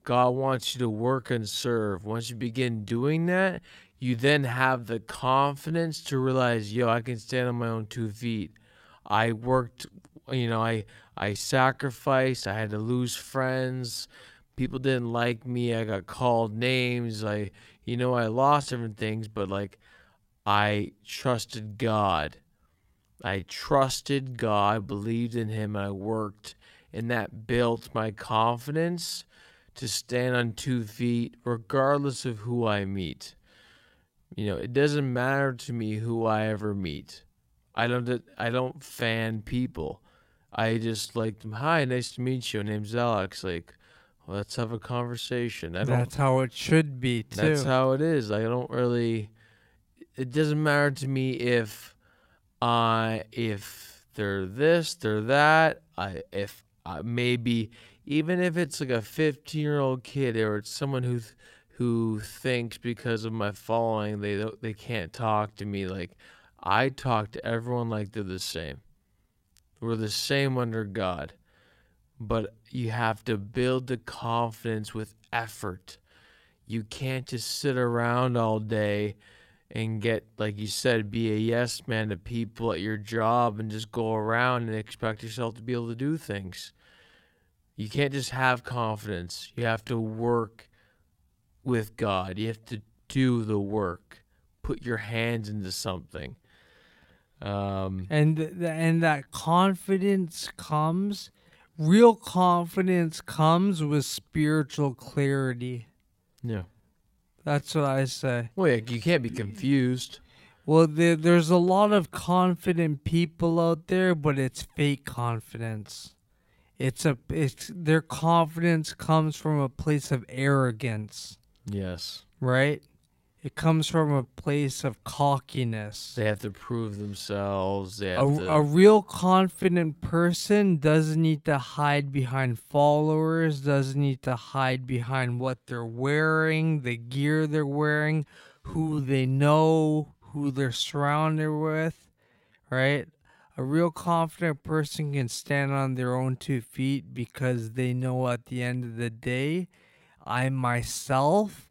god wants you to work and serve once you begin doing that you then have the confidence to realize yo i can stand on my own two feet i worked you know i, I sacrificed i had to lose friends people didn't like me i got called names i you know i lost different things but like i trusted god i trusted god believed in him i worked and that built my confidence to stand on two feet regardless of who i meet you know it doesn't matter to me who i ever meet i don't i don't fan people I just like them. Hi, nice to meet you. My name's Alex. Like, well, let's have a conversation. That's how it should be. too. That's how it is. I don't really. It doesn't matter to me if I uh, if they're this, they're that. I, if uh, maybe even if it's like a 15 year old kid or it's someone who who thinks because of my following they they can't talk to me. Like I talk to everyone like they're the same. We're the same under God. But you have to build the confidence with effort. You can't just sit around all day and get like you said, be a yes man to people at your job and just go around and expect yourself to be able to do things. You can't just have confidence. You have to work with God. You have to do the work. Put your hands into something. Um, and th- and that confidence comes. Real confidence comes with spiritual clarity. Yeah, that's what I say. Well, yeah, you can't be confused. Well, there, there's a lot of confident people out there, but it's fake confidence. It's a it's their confidence comes from a place of arrogance. Yes. Right. It comes from a place of cockiness. They have to prove themselves. They have a, to- a real confident person doesn't need to hide behind followers, doesn't need to hide behind what they're wearing, the gear they're wearing, who they know, who they're surrounded with, right? A real confident person can stand on their own two feet because they know at the end of the day, I'm myself